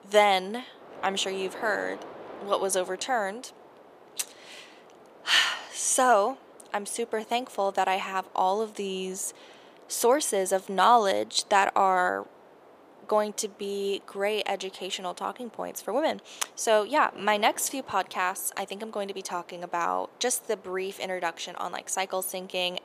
then I'm sure you've heard what was overturned. So I'm super thankful that I have all of these sources of knowledge that are going to be great educational talking points for women. So, yeah, my next few podcasts, I think I'm going to be talking about just the brief introduction on like cycle syncing